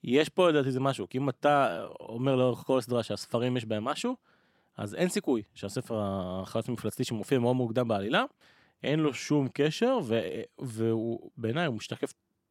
יש פה לדעתי זה משהו, כי אם אתה אומר לאורך כל הסדרה שהספרים יש בהם משהו, אז אין סיכוי שהספר החלט המפלצתי שמופיע מאוד מוקדם בעלילה, אין לו שום קשר, ו- והוא בעיניי הוא משתקף